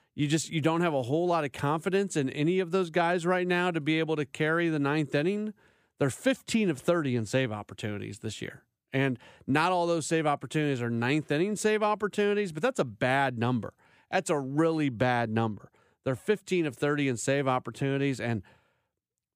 you just you don't have a whole lot of confidence in any of those guys right now to be able to carry the ninth inning. They're 15 of 30 in save opportunities this year. And not all those save opportunities are ninth inning save opportunities, but that's a bad number. That's a really bad number. They're 15 of 30 in save opportunities, and